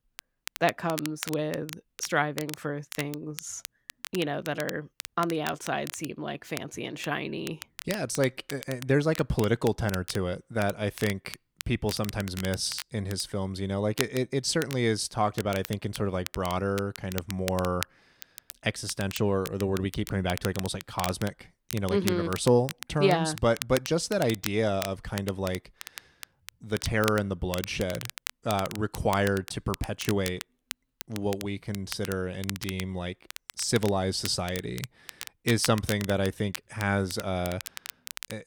that comes with striving for things, you know, that are on the outside seem like fancy and shiny. Yeah, it's like uh, there's like a political tenor to it that I think people sometimes miss in his films. You know, like it it, it certainly is talked about. I think in sort of like broader, kind of more existential or, or the word we keep coming back to like almost like cosmic you know like mm-hmm. universal terms yeah. but but just that idea of kind of like the terror and the bloodshed uh, required to perpetuate what we consider and deem like civilized society is something that i think has uh,